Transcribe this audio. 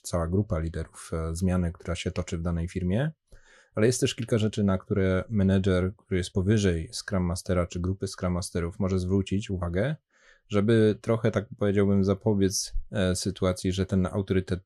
cała grupa liderów zmiany, która się toczy w danej firmie. Ale jest też kilka rzeczy, na które menedżer, który jest powyżej Scrum Mastera czy grupy Scrum Masterów, może zwrócić uwagę, żeby trochę tak powiedziałbym zapobiec sytuacji, że ten